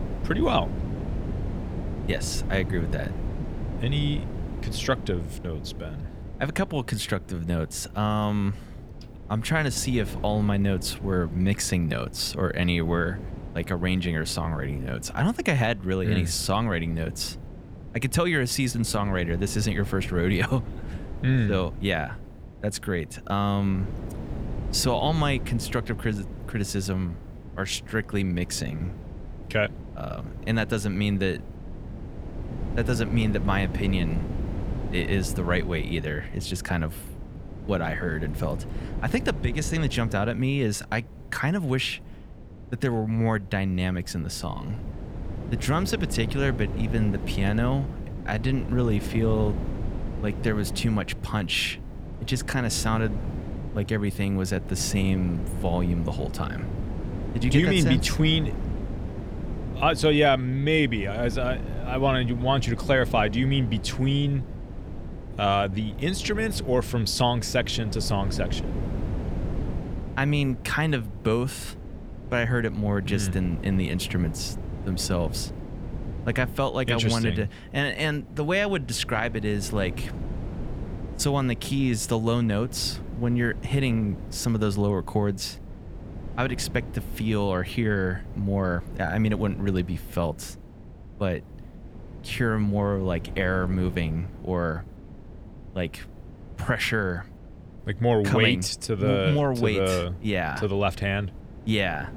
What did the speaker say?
pretty well Yes I agree with that Any constructive notes Ben I have a couple of constructive notes um I'm trying to see if all my notes were mixing notes or any were like arranging or songwriting notes. I don't think I had really mm. any songwriting notes. I could tell you're a seasoned songwriter. This isn't your first rodeo mm. so Yeah, that's great. Um, so all my constructive crit- criticism are strictly mixing. Okay. Um, and that doesn't mean that, that doesn't mean that my opinion is the right way either. It's just kind of, what I heard and felt. I think the biggest thing that jumped out at me is I kind of wish that there were more dynamics in the song. The drums in particular, but even the piano. I didn't really feel like there was too much punch. It just kind of sounded like everything was at the same volume the whole time. Did you? Get do you that mean sense? between? Uh, so yeah, maybe. As I, I wanted, want you to clarify. Do you mean between? uh the instruments or from song section to song section I mean kind of both but I heard it more just mm. in in the instruments themselves like I felt like I wanted to and and the way I would describe it is like so on the keys the low notes when you're hitting some of those lower chords I would expect to feel or hear more I mean it wouldn't really be felt but cure more like air moving or like pressure like more coming. weight to the more, more to weight the, yeah to the left hand yeah